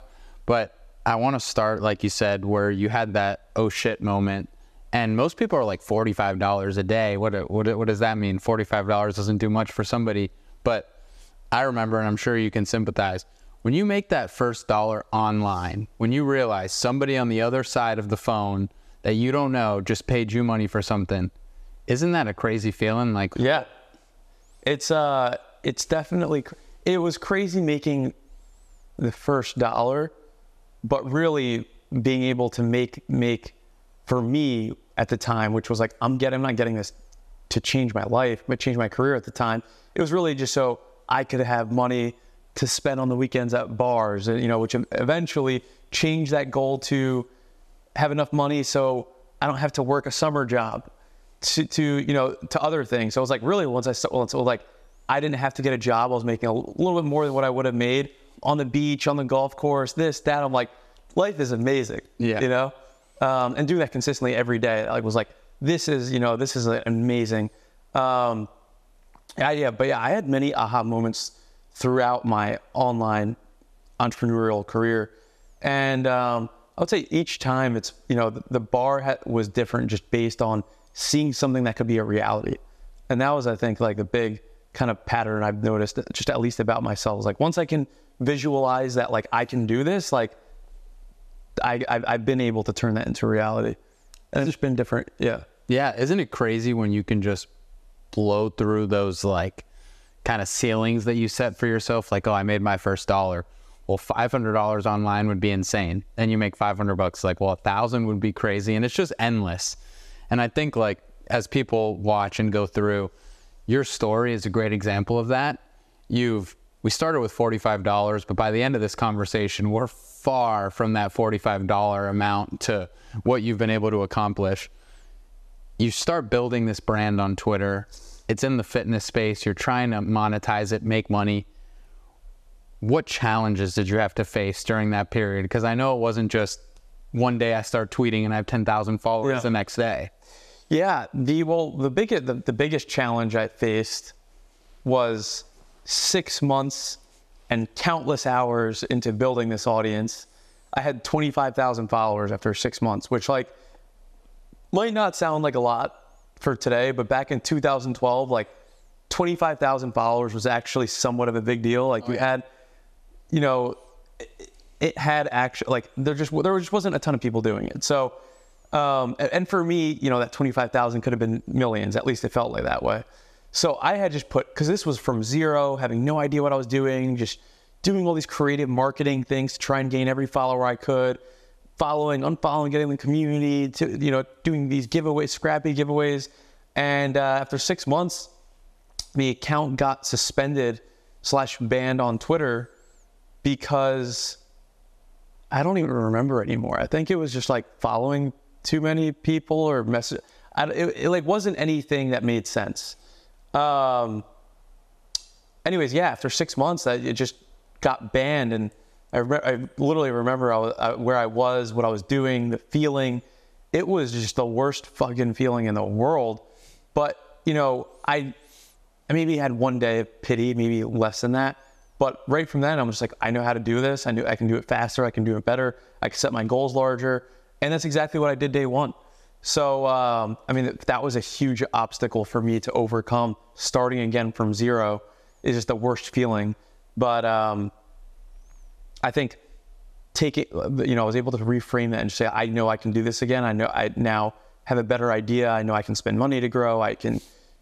but i want to start like you said where you had that oh shit moment and most people are like $45 a day what, what, what does that mean $45 doesn't do much for somebody but i remember and i'm sure you can sympathize when you make that first dollar online when you realize somebody on the other side of the phone that you don't know just paid you money for something isn't that a crazy feeling like yeah it's uh it's definitely cr- it was crazy making the first dollar but really being able to make make for me at the time which was like I'm getting I'm not getting this to change my life but change my career at the time it was really just so I could have money to spend on the weekends at bars you know which eventually changed that goal to have enough money so I don't have to work a summer job to to, you know to other things so I was like really once I saw once was like I didn't have to get a job I was making a little bit more than what I would have made on the beach on the golf course this that I'm like life is amazing yeah you know um, and do that consistently every day I was like this is you know this is an amazing um, idea yeah, but yeah I had many aha moments throughout my online entrepreneurial career and um I would say each time it's you know the, the bar ha- was different just based on seeing something that could be a reality, and that was I think like the big kind of pattern I've noticed just at least about myself is like once I can visualize that like I can do this like I I've, I've been able to turn that into reality. And it's just been different, yeah, yeah. Isn't it crazy when you can just blow through those like kind of ceilings that you set for yourself? Like oh, I made my first dollar. Well, five hundred dollars online would be insane, and you make five hundred bucks. Like, well, a thousand would be crazy, and it's just endless. And I think, like, as people watch and go through your story, is a great example of that. You've we started with forty five dollars, but by the end of this conversation, we're far from that forty five dollar amount to what you've been able to accomplish. You start building this brand on Twitter. It's in the fitness space. You're trying to monetize it, make money what challenges did you have to face during that period? Because I know it wasn't just one day I start tweeting and I have 10,000 followers yeah. the next day. Yeah. the Well, the, big, the, the biggest challenge I faced was six months and countless hours into building this audience. I had 25,000 followers after six months, which like might not sound like a lot for today, but back in 2012, like 25,000 followers was actually somewhat of a big deal. Like oh. we had you know, it had actually like, there just, there just wasn't a ton of people doing it. So, um, and for me, you know, that 25,000 could have been millions. At least it felt like that way. So I had just put, cause this was from zero, having no idea what I was doing, just doing all these creative marketing things to try and gain every follower I could following, unfollowing, getting the community to, you know, doing these giveaways, scrappy giveaways. And, uh, after six months, the account got suspended slash banned on Twitter. Because I don't even remember anymore. I think it was just like following too many people or message. It, it like wasn't anything that made sense. Um, anyways, yeah. After six months, that it just got banned, and I re- I literally remember I was, I, where I was, what I was doing, the feeling. It was just the worst fucking feeling in the world. But you know, I I maybe had one day of pity, maybe less than that but right from then I'm just like, I know how to do this. I knew I can do it faster. I can do it better. I can set my goals larger. And that's exactly what I did day one. So, um, I mean, th- that was a huge obstacle for me to overcome starting again from zero is just the worst feeling. But, um, I think take it, you know, I was able to reframe that and just say, I know I can do this again. I know I now have a better idea. I know I can spend money to grow. I can,